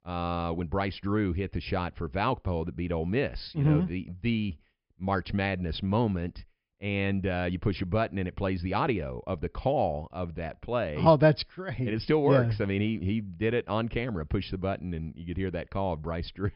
when Bryce Drew hit the shot for Valpo that beat Ole Miss, you mm-hmm. know, the, the March Madness moment and uh, you push a button and it plays the audio of the call of that play oh that's great and it still works yeah. i mean he, he did it on camera push the button and you could hear that call of bryce drew